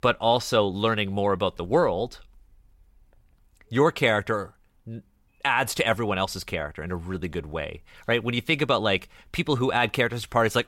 but also learning more about the world. Your character adds to everyone else's character in a really good way, right? When you think about like people who add characters to parties, it's